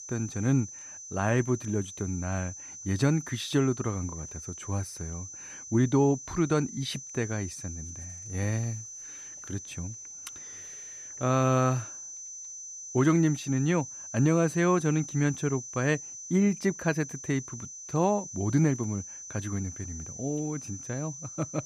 저는 라이브 들려주던 날 예전 그 시절로 돌아간 것 같아서 좋았어요. 우리도 푸르던 20대가 있었는데, 예. 그렇죠. 아... 오정님 씨는요. 안녕하세요. 저는 김현철 오빠의 1집 카세트테이프부터 모든 앨범을 가지고 있는 편입니다 오, 진짜요?